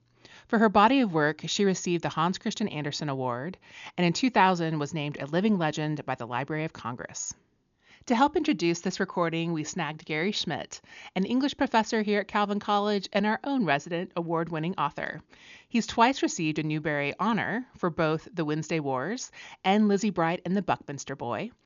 For her body of work, she received the Hans Christian Andersen Award, and in 2000 was named a living legend by the Library of Congress. To help introduce this recording, we snagged Gary Schmidt, an English professor here at Calvin College and our own resident award winning author. He's twice received a Newbery honor for both The Wednesday Wars and Lizzie Bright and the Buckminster Boy.